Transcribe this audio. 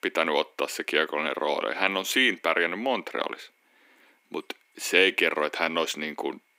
pitänyt ottaa se kiekollinen rooli. Hän on siinä pärjännyt Montrealissa. Mutta se ei kerro, että hän olisi, niin kuin,